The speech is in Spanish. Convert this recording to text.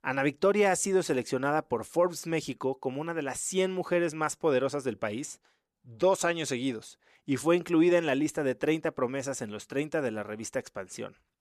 Ana Victoria ha sido seleccionada por Forbes México como una de las 100 mujeres más poderosas del país dos años seguidos y fue incluida en la lista de 30 promesas en los 30 de la revista Expansión.